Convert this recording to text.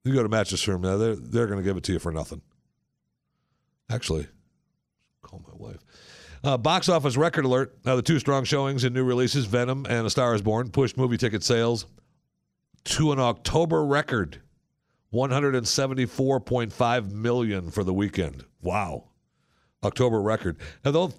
you go to mattress firm. They're they're going to give it to you for nothing. Actually, call my wife. Uh, box office record alert. Now, the two strong showings in new releases, Venom and A Star is Born, pushed movie ticket sales to an October record, 174.5 million for the weekend. Wow. October record. Now, the